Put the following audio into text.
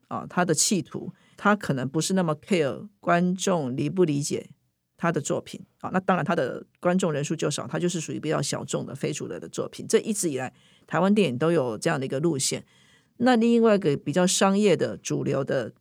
啊，他的企图，他可能不是那么 care 观众理不理解他的作品啊。那当然，他的观众人数就少，他就是属于比较小众的非主流的作品。这一直以来，台湾电影都有这样的一个路线。那另外一个比较商业的主流的